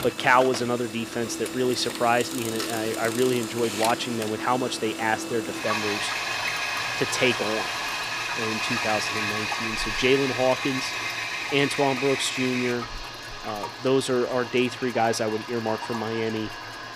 but Cal was another defense that really surprised me, and I, I really enjoyed watching them with how much they asked their defenders to take on in 2019. So, Jalen Hawkins. Antoine Brooks Jr., uh, those are our day three guys I would earmark for Miami